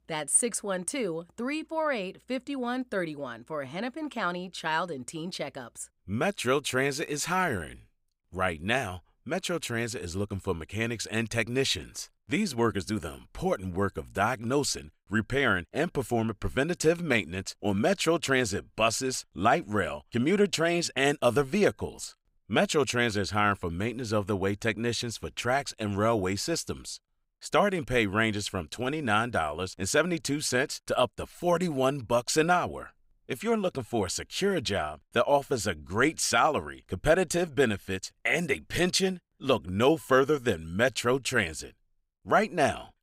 That's 612 348 5131 for Hennepin County Child and Teen Checkups. Metro Transit is hiring. Right now, Metro Transit is looking for mechanics and technicians. These workers do the important work of diagnosing, repairing, and performing preventative maintenance on Metro Transit buses, light rail, commuter trains, and other vehicles. Metro Transit is hiring for maintenance of the way technicians for tracks and railway systems. Starting pay ranges from $29.72 to up to $41 an hour. If you're looking for a secure job that offers a great salary, competitive benefits, and a pension, look no further than Metro Transit right now